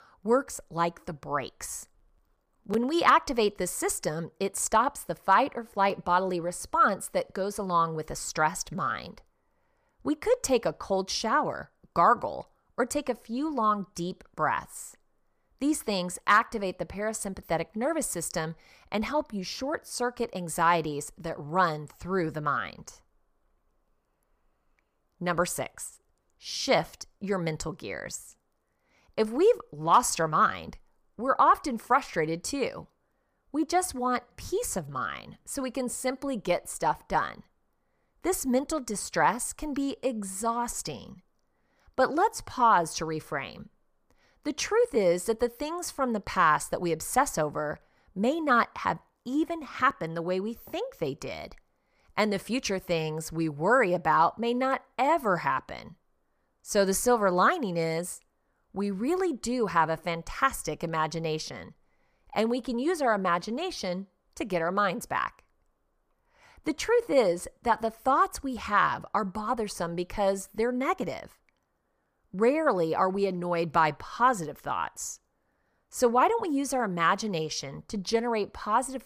works like the brakes. When we activate the system, it stops the fight or flight bodily response that goes along with a stressed mind. We could take a cold shower, gargle, or take a few long deep breaths. These things activate the parasympathetic nervous system and help you short circuit anxieties that run through the mind. Number six, shift your mental gears. If we've lost our mind, we're often frustrated too. We just want peace of mind so we can simply get stuff done. This mental distress can be exhausting. But let's pause to reframe. The truth is that the things from the past that we obsess over may not have even happened the way we think they did, and the future things we worry about may not ever happen. So the silver lining is, we really do have a fantastic imagination, and we can use our imagination to get our minds back. The truth is that the thoughts we have are bothersome because they're negative. Rarely are we annoyed by positive thoughts. So, why don't we use our imagination to generate